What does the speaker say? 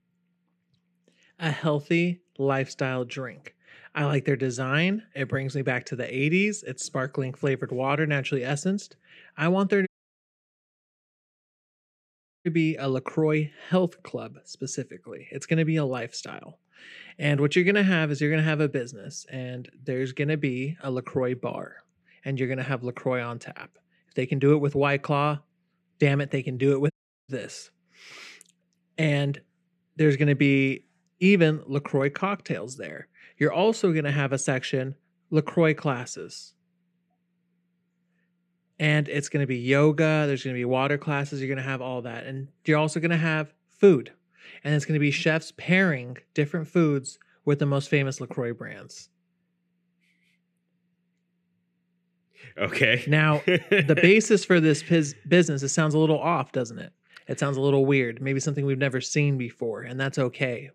a healthy lifestyle drink. I like their design. It brings me back to the 80s. It's sparkling flavored water, naturally essenced. I want there to be a LaCroix health club specifically. It's going to be a lifestyle. And what you're going to have is you're going to have a business, and there's going to be a LaCroix bar. And you're gonna have LaCroix on tap. If they can do it with White Claw, damn it, they can do it with this. And there's gonna be even LaCroix cocktails there. You're also gonna have a section, LaCroix classes. And it's gonna be yoga, there's gonna be water classes, you're gonna have all that. And you're also gonna have food. And it's gonna be chefs pairing different foods with the most famous LaCroix brands. Okay. now, the basis for this piz- business, it sounds a little off, doesn't it? It sounds a little weird. Maybe something we've never seen before, and that's okay.